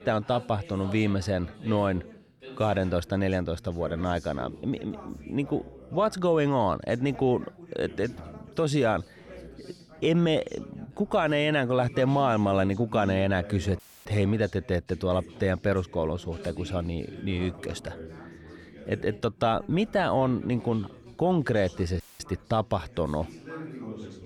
on tapahtunut viimeisen noin 12-14 vuoden aikana? Niinku, what's going on? Et niinku, et, et, tosiaan, emme, kukaan ei enää, kun lähtee maailmalle, niin kukaan ei enää kysy, että hei, mitä te teette tuolla teidän peruskoulun suhteen, kun se on niin, niin ykköstä. Et, et, tota, mitä on niinku konkreettisesti tapahtunut?